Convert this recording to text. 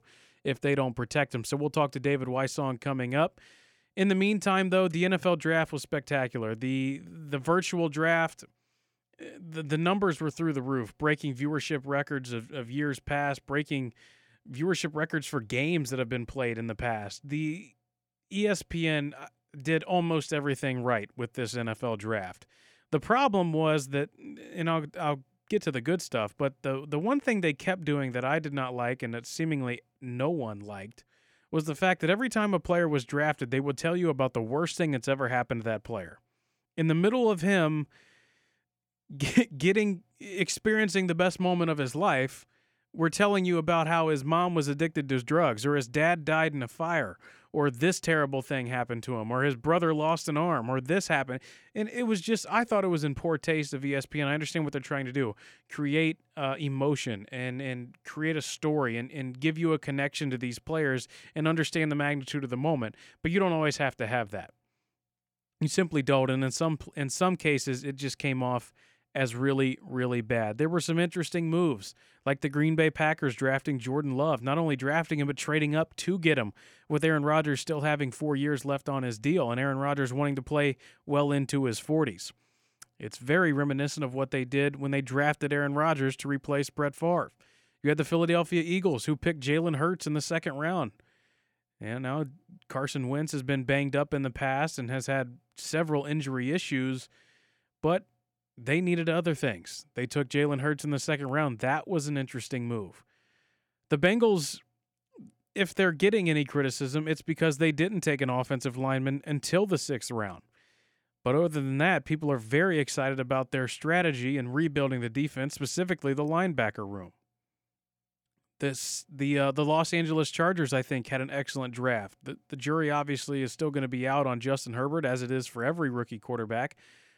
if they don't protect him. so we'll talk to david weisong coming up. in the meantime, though, the nfl draft was spectacular. the The virtual draft, the, the numbers were through the roof, breaking viewership records of, of years past, breaking Viewership records for games that have been played in the past. The ESPN did almost everything right with this NFL draft. The problem was that, and I'll, I'll get to the good stuff, but the, the one thing they kept doing that I did not like and that seemingly no one liked was the fact that every time a player was drafted, they would tell you about the worst thing that's ever happened to that player. In the middle of him getting experiencing the best moment of his life, we're telling you about how his mom was addicted to drugs, or his dad died in a fire, or this terrible thing happened to him, or his brother lost an arm, or this happened, and it was just—I thought it was in poor taste of ESPN. I understand what they're trying to do: create uh, emotion and and create a story and and give you a connection to these players and understand the magnitude of the moment. But you don't always have to have that. You simply don't, and in some in some cases, it just came off. As really, really bad. There were some interesting moves, like the Green Bay Packers drafting Jordan Love, not only drafting him, but trading up to get him, with Aaron Rodgers still having four years left on his deal, and Aaron Rodgers wanting to play well into his 40s. It's very reminiscent of what they did when they drafted Aaron Rodgers to replace Brett Favre. You had the Philadelphia Eagles who picked Jalen Hurts in the second round. And now Carson Wentz has been banged up in the past and has had several injury issues, but they needed other things. They took Jalen Hurts in the second round. That was an interesting move. The Bengals, if they're getting any criticism, it's because they didn't take an offensive lineman until the sixth round. But other than that, people are very excited about their strategy in rebuilding the defense, specifically the linebacker room. This the uh, the Los Angeles Chargers. I think had an excellent draft. The, the jury obviously is still going to be out on Justin Herbert, as it is for every rookie quarterback,